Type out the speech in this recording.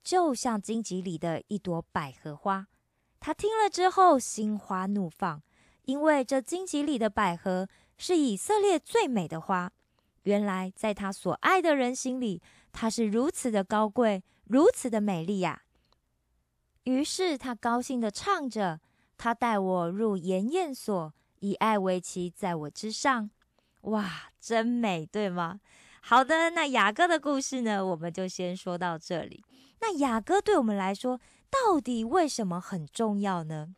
就像荆棘里的一朵百合花。”他听了之后，心花怒放，因为这荆棘里的百合是以色列最美的花。原来，在他所爱的人心里，她是如此的高贵，如此的美丽呀、啊！于是他高兴地唱着，他带我入筵宴所，以爱为妻，在我之上。哇，真美，对吗？好的，那雅歌的故事呢？我们就先说到这里。那雅歌对我们来说，到底为什么很重要呢